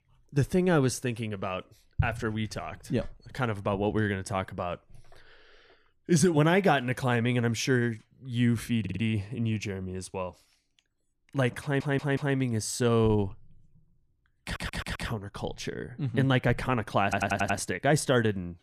the thing I was thinking about after we talked, yep. kind of about what we were going to talk about, is that when I got into climbing, and I'm sure you, Feedy, and you, Jeremy, as well, like climbing is so counterculture mm-hmm. and like iconoclastic. I started in